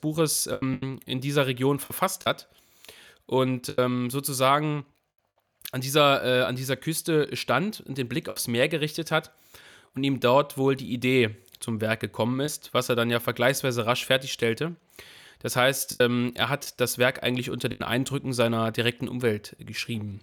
ähm, in dieser Region verfasst hat und ähm, sozusagen an dieser, äh, an dieser Küste stand und den Blick aufs Meer gerichtet hat und ihm dort wohl die Idee zum Werk gekommen ist, was er dann ja vergleichsweise rasch fertigstellte. Das heißt, ähm, er hat das Werk eigentlich unter den Eindrücken seiner direkten Umwelt geschrieben.